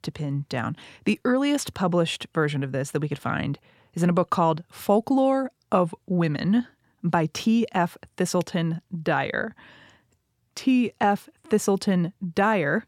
to pin down. The earliest published version of this that we could find is in a book called Folklore of Women by T. F. Thistleton Dyer. T. F. Thistleton Dyer